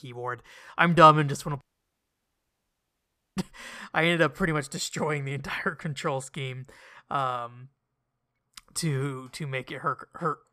I'm dumb and just want to play I ended up pretty much destroying the entire control scheme, um, to to make it